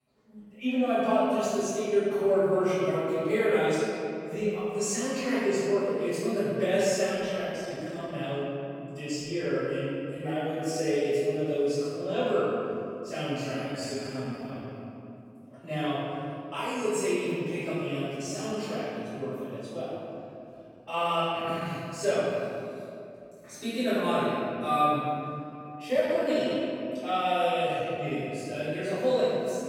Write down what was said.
Even though I bought just the standard core version of Arcade Paradise, the, uh, the soundtrack is worth it. It's one of the best soundtracks to come out this year. And and I would say it's one of those clever soundtracks to come out. Now, I would say even pick up, you know, up the soundtrack is worth it as well. Uh, so, speaking of audio, um, Jeopardy uh, news. Uh, there's a whole like